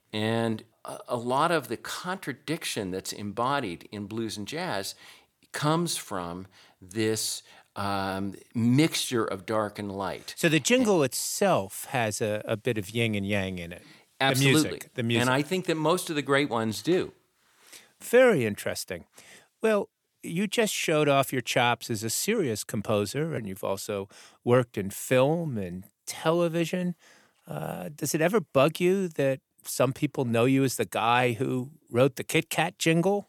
And a lot of the contradiction that's embodied in blues and jazz comes from this. Um, mixture of dark and light. So the jingle and, itself has a, a bit of yin and yang in it. Absolutely, the music, the music, and I think that most of the great ones do. Very interesting. Well, you just showed off your chops as a serious composer, and you've also worked in film and television. Uh, does it ever bug you that some people know you as the guy who wrote the Kit Kat jingle?